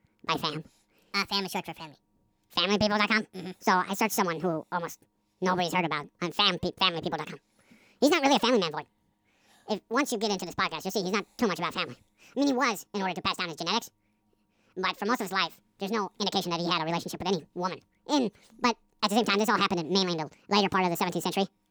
by fam? Uh, fam is short for family. Familypeople.com? Mm-hmm. So I searched someone who almost nobody's heard about on fampe- familypeople.com. He's not really a family man void. If once you get into this podcast, you'll see he's not too much about family. I mean he was in order to pass down his genetics, but for most of his life, there's no indication that he had a relationship with any woman in but at the same time, this all happened in mainland the later part of the 17th century.